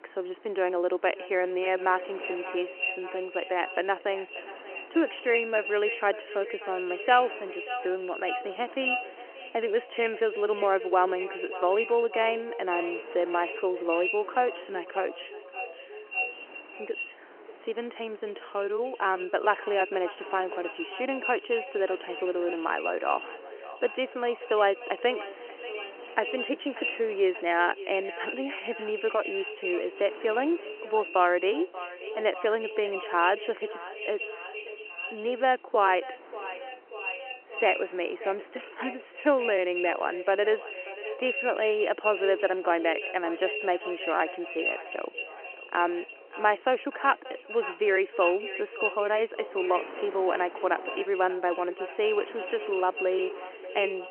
so I've just been doing a little bit here and there, marking some tests and things like that, but nothing too extreme. I've really tried to focus on myself and just doing what makes me happy. I think this term feels a little more overwhelming because it's volleyball again and I'm the my school's volleyball coach and I coach I think it's seven teams in total. Um, but luckily I've managed to find quite a few student coaches, so that'll take a little bit of my load off. But definitely still I, I think I've been teaching for two years now, and something I have never got used to is that feeling of authority and that feeling of being in charge. Like it just it's never quite sat with me, so i'm still I'm still learning that one, but it is definitely a positive that I'm going back, and I'm just making sure I can see that still. Um, my social cup was very full, the school holidays, I saw lots of people and I caught up with everyone that I wanted to see, which was just lovely and